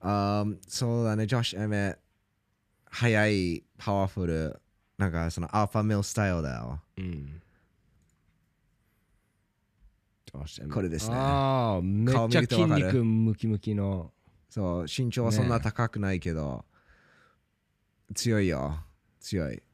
そうだね、ジョッシュ・エメ、速い、パワフル、なんかそのアルファ・ミルスタイルだよ。うん、これですね。あ顔見るとわかるムキムキそう。身長はそんな高くないけど、ね、強いよ。強い